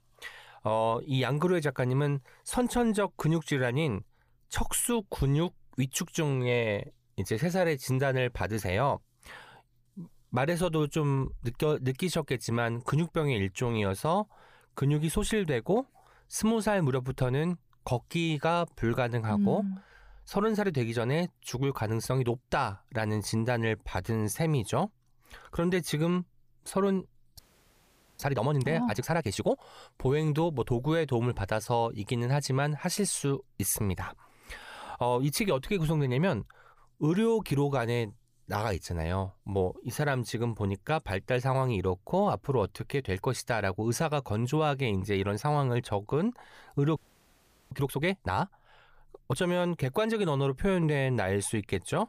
어, 이 양그루에 작가님은 선천적 근육 질환인 척수 근육 위축증의 이제 세살의 진단을 받으세요. 말에서도 좀 느껴 느끼셨겠지만 근육병의 일종이어서 근육이 소실되고 스무 살 무렵부터는 걷기가 불가능하고 서른 음. 살이 되기 전에 죽을 가능성이 높다라는 진단을 받은 셈이죠 그런데 지금 서른 살이 넘었는데 네요. 아직 살아 계시고 보행도 뭐 도구의 도움을 받아서 이기는 하지만 하실 수 있습니다 어이 책이 어떻게 구성되냐면 의료 기록 안에 나가 있잖아요. 뭐, 이 사람 지금 보니까 발달 상황이 이렇고 앞으로 어떻게 될 것이다 라고 의사가 건조하게 이제 이런 상황을 적은 의료 기록 속의 나. 어쩌면 객관적인 언어로 표현된 나일 수 있겠죠.